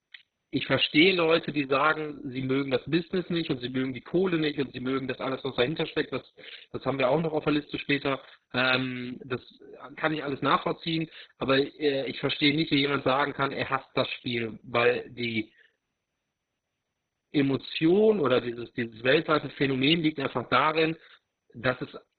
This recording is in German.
Ich verstehe Leute, die sagen, sie mögen das Business nicht und sie mögen die Kohle nicht und sie mögen das alles, was dahinter steckt. Das, das haben wir auch noch auf der Liste später. Ähm, Das kann ich alles nachvollziehen. Aber ich verstehe nicht, wie jemand sagen kann: Er hasst das Spiel, weil die Emotion oder dieses dieses weltweite Phänomen liegt einfach darin, dass es